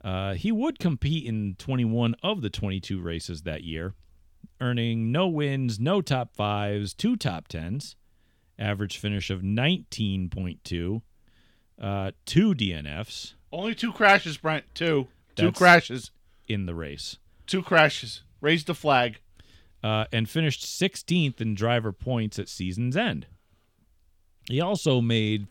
Uh, he would compete in 21 of the 22 races that year, earning no wins, no top fives, two top tens, average finish of 19.2, uh, two DNFs. Only two crashes, Brent. Two. That's two crashes in the race two crashes raised the flag uh, and finished 16th in driver points at season's end he also made